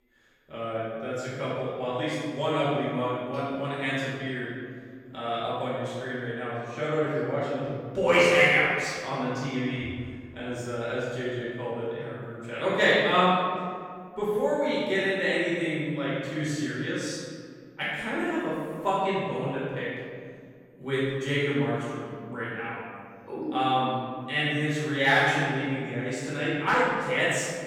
Uh, that's a couple. Well, at least one ugly mug, one one handsome beard uh, up on your screen right now. So shout out if you're watching at the boys hangouts on the TV. As uh, as JJ called it in our group chat. Okay, um, before we get into anything like too serious, I kind of have a fucking bone to pick with Jacob Markstrom right now, Ooh. um, and his reaction leaving the ice tonight. I get